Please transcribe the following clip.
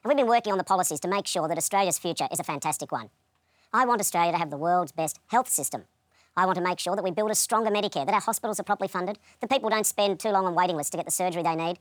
and we've been working on the policies to make sure that Australia's future is a fantastic one. I want Australia to have the world's best health system. I want to make sure that we build a stronger Medicare, that our hospitals are properly funded, that people don't spend too long on waiting lists to get the surgery they need,